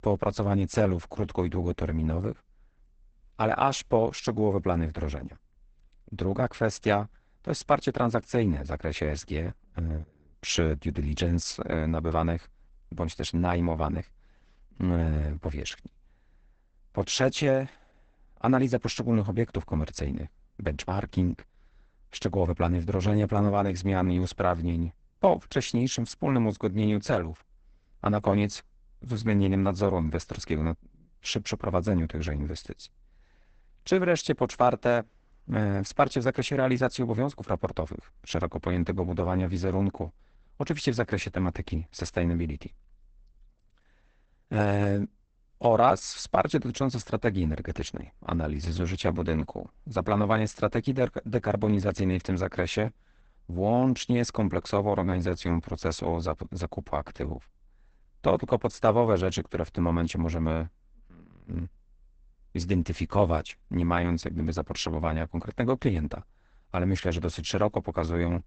po opracowanie celów krótko i długoterminowych, ale aż po szczegółowe plany wdrożenia. Druga kwestia to jest wsparcie transakcyjne w zakresie SG przy due diligence nabywanych bądź też najmowanych powierzchni. Po trzecie, analiza poszczególnych obiektów komercyjnych, benchmarking, szczegółowe plany wdrożenia planowanych zmian i usprawnień, po wcześniejszym wspólnym uzgodnieniu celów, a na koniec z uwzględnieniem nadzoru inwestorskiego przy przeprowadzeniu tychże inwestycji. Czy wreszcie po czwarte, e, wsparcie w zakresie realizacji obowiązków raportowych, szeroko pojętego budowania wizerunku, oczywiście w zakresie tematyki sustainability. E, oraz wsparcie dotyczące strategii energetycznej, analizy zużycia budynku, zaplanowanie strategii de- dekarbonizacyjnej w tym zakresie, włącznie z kompleksową organizacją procesu zap- zakupu aktywów. To tylko podstawowe rzeczy, które w tym momencie możemy zidentyfikować, nie mając jak gdyby zapotrzebowania konkretnego klienta. Ale myślę, że dosyć szeroko pokazują